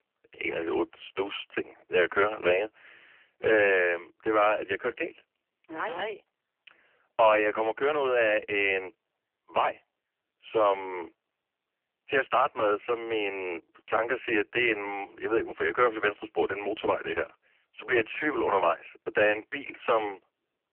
en af de otte snus ting, jeg kører, ringer. Øh, det var, at jeg kørte galt. Nej. Og jeg kommer kørende ud af en vej, som... Til at starte med, som min tanker siger, at det er en... Jeg ved ikke, hvorfor jeg kører for venstre spor. Det er en motorvej, det her så bliver jeg i tvivl undervejs. Og der er en bil, som